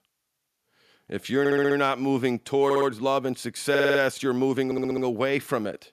If you're not moving towards love and success, you're moving away from it.